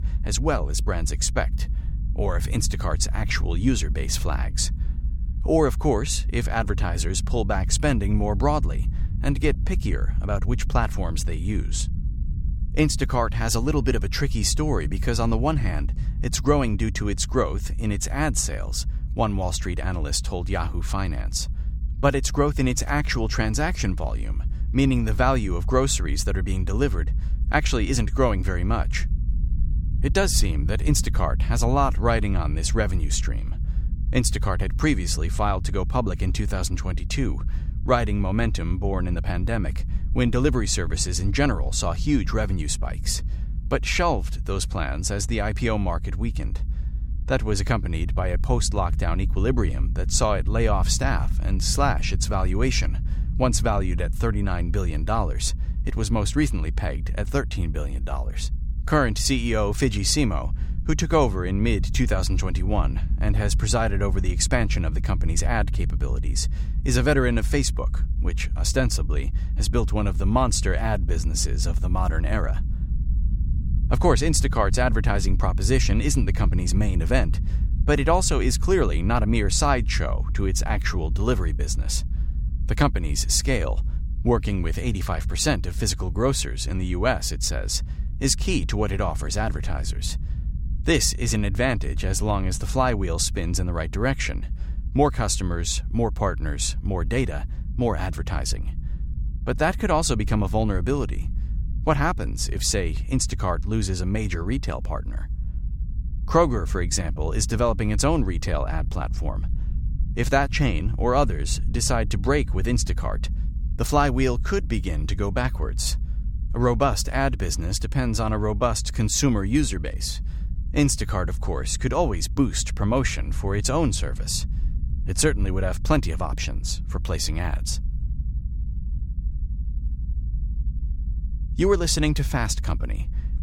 as well as brands expect or if Instacart's actual user base flags. Or, of course, if advertisers pull back spending more broadly and get pickier about which platforms they use. Instacart has a little bit of a tricky story because, on the one hand, it's growing due to its growth in its ad sales, one Wall Street analyst told Yahoo Finance. But its growth in its actual transaction volume, meaning the value of groceries that are being delivered, actually isn't growing very much. It does seem that Instacart has a lot riding on this revenue stream. Instacart had previously filed to go public in 2022, riding momentum born in the pandemic when delivery services in general saw huge revenue spikes, but shelved those plans as the IPO market weakened. That was accompanied by a post lockdown equilibrium that saw it lay off staff and slash its valuation. Once valued at $39 billion, it was most recently pegged at $13 billion. Current CEO Fiji Simo, who took over in mid 2021 and has presided over the expansion of the company's ad capabilities, is a veteran of Facebook, which ostensibly has built one of the monster ad businesses of the modern era. Of course, Instacart's advertising proposition isn't the company's main event, but it also is clearly not a mere sideshow to its actual delivery business. The company's scale, working with 85% of physical grocers in the U.S., it says, is key to what it offers advertisers. This is an advantage as long as the flywheel spins in the right direction more customers, more partners, more data, more advertising. But that could also become a vulnerability. What happens if, say, Instacart loses a major retail partner? Kroger, for example, is developing its own retail ad platform. If that chain or others decide to break with Instacart, the flywheel could begin to go backwards. A robust ad business depends on a robust consumer user base. Instacart, of course, could always boost promotion for its own service. It certainly would have plenty of options for placing ads. You are listening to Fast Company,